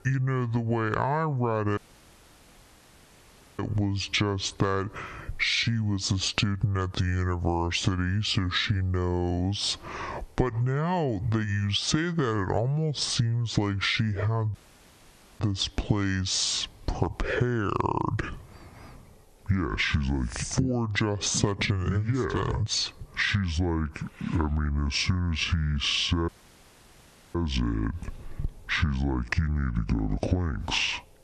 you know, the way I read it was just that she was a student at the university, so she knows. But now that you say that, it almost seems like she had this place prepared. Yeah, she's like for just such an instance. Yeah. She's like, I mean, as soon as he says it. She's like you need to go to Clinks.